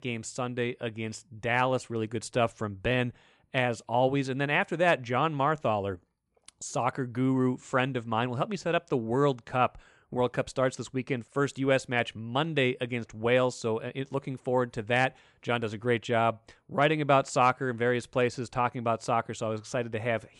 game Sunday against Dallas. Really good stuff from Ben, as always. And then after that, John Marthaler, soccer guru, friend of mine, will help me set up the World Cup. World Cup starts this weekend. First U.S. match Monday against Wales. So, looking forward to that. John does a great job writing about soccer in various places, talking about soccer. So, I was excited to have